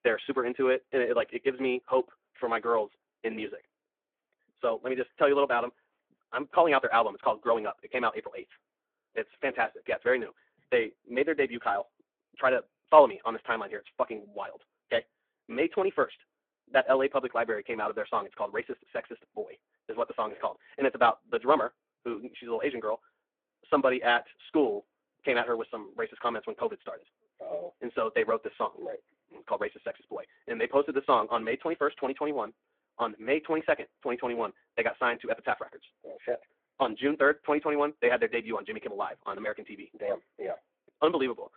they're super into it and it, it like it gives me hope for my girls in music so let me just tell you a little about them i'm calling out their album it's called growing up it came out april 8th it's fantastic. Yeah, it's very new. They made their debut, Kyle. Try to follow me on this timeline here. It's fucking wild. Okay. May 21st, that LA Public Library came out of their song. It's called Racist Sexist Boy, is what the song is called. And it's about the drummer, who she's a little Asian girl, somebody at school. Came at her with some racist comments when COVID started. Oh. And so they wrote this song. Right. It's called Racist Sexist Boy. And they posted this song on May 21st, 2021. On May 22nd, 2021, they got signed to Epitaph Records. Oh, shit. On June 3rd, 2021, they had their debut on Jimmy Kimmel Live on American TV. Damn. Yeah. Unbelievable.